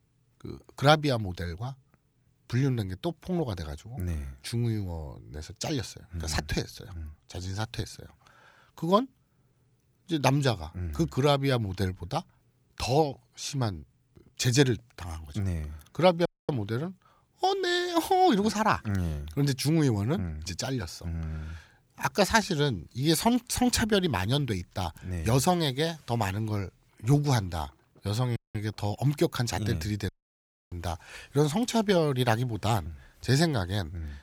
그 그라비아 모델과 분류된 게또 폭로가 돼가지고 네. 중의원에서 잘렸어요. 그러니까 음. 사퇴했어요. 음. 자진 사퇴했어요. 그건 이제 남자가 음. 그 그라비아 모델보다 더 심한 제재를 당한 거죠. 네. 그라비아 모델은 어 네. 어 이러고 살아. 네. 그런데 중의원은 네. 이제 잘렸어. 네. 아까 사실은 이게 성 성차별이 만연돼 있다. 네. 여성에게 더 많은 걸 네. 요구한다. 여성에게 더 엄격한 잣대를 네. 들이댄다. 이런 성차별이라기보단 네. 제 생각엔 네.